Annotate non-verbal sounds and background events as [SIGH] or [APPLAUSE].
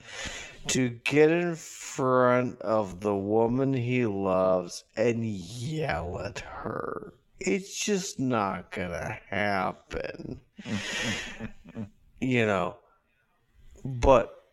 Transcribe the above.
to get in front of the woman he loves and yell at her. It's just not gonna happen. [LAUGHS] you know, but